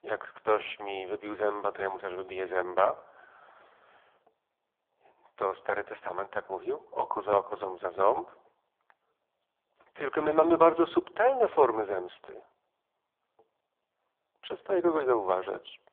jak ktoś mi wybił zęba, to ja mu też wybiję zęba. To Stary Testament tak mówił. Oko za oko, ząb za ząb. Tylko my mamy bardzo subtelne formy zemsty. Przestaję kogoś zauważać.